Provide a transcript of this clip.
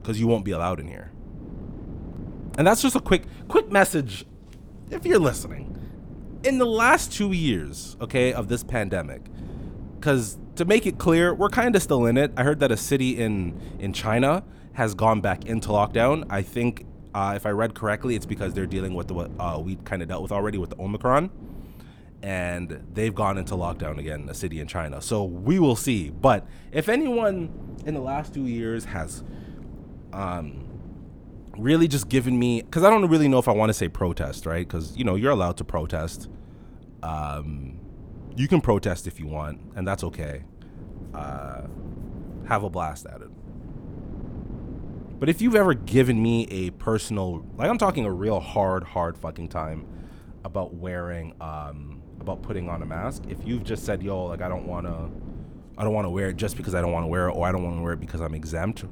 you won't be allowed in here. And that's just a quick, quick message. If you're listening, in the last two years, okay, of this pandemic. Because to make it clear, we're kind of still in it. I heard that a city in, in China has gone back into lockdown. I think uh, if I read correctly, it's because they're dealing with what uh, we' kind of dealt with already with the Omicron, and they've gone into lockdown again, a city in China. so we will see. but if anyone in the last two years has um really just given me because I don't really know if I want to say protest right because you know you're allowed to protest um. You can protest if you want, and that's okay. Uh, have a blast at it. But if you've ever given me a personal, like I'm talking a real hard, hard fucking time about wearing, um, about putting on a mask, if you've just said, yo, like I don't wanna, I don't wanna wear it just because I don't wanna wear it, or I don't wanna wear it because I'm exempt,